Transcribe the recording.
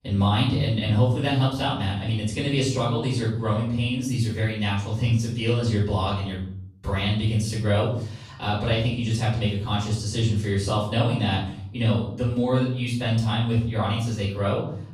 in mind and and hopefully that helps out Matt I mean it's gonna be a struggle these are growing pains these are very natural things to feel as your blog and your brand begins to grow uh, but i think you just have to make a conscious decision for yourself knowing that you know the more that you spend time with your audience as they grow